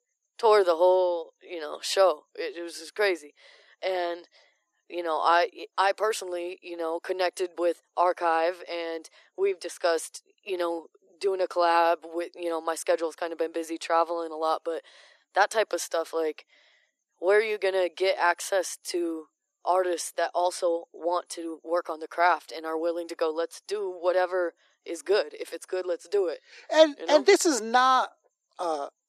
tore the whole you know show it, it was just crazy and you know, I I personally, you know, connected with archive and we've discussed, you know, doing a collab with you know, my schedule's kinda of been busy traveling a lot, but that type of stuff, like, where are you gonna get access to artists that also want to work on the craft and are willing to go, let's do whatever is good. If it's good, let's do it. And you know? and this is not uh